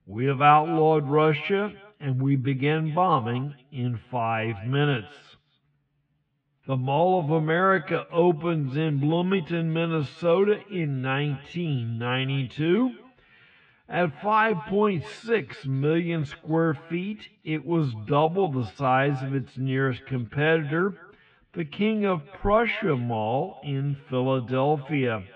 We have outlawed Russia and we began bombing in five minutes. The Mall of America opens in Bloomington, Minnesota in 1992. At 5.6 million square feet, it was double the size of its nearest competitor, the King of Prussia Mall in Philadelphia.